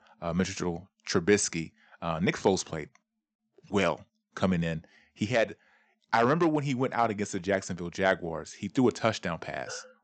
uh, Mitchell Trubisky. Uh, Nick Foles played well coming in. He had, I remember when he went out against the Jacksonville Jaguars, he threw a touchdown pass